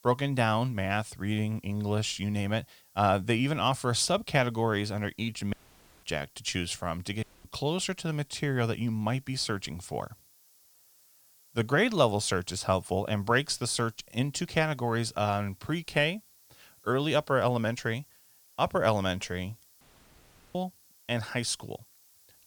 Broken down math, reading, English, you name it. Uh, they even offer subcategories under each main subject to choose from to get closer to the material that you might be searching for. The grade level search is helpful and breaks the search into categories on pre K, early upper elementary, upper elementary, school, and high school.